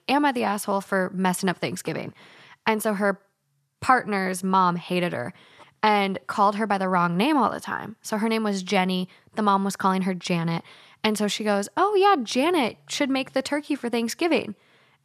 am I the asshole for messing up Thanksgiving? And so her partner's mom hated her. And called her by the wrong name all the time so her name was Jenny the mom was calling her Janet and so she goes oh yeah Janet should make the turkey for Thanksgiving